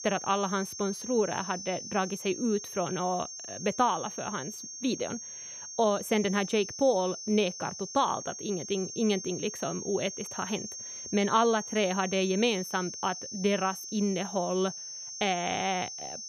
att alla hans sponsorer hade dragit sig ut från att betala för hans video. Och sen den här Jake Paul nekar totalt att ingenting, ingenting oetiskt liksom har hänt. Men alla tre har det gemensamt att deras innehåll eh,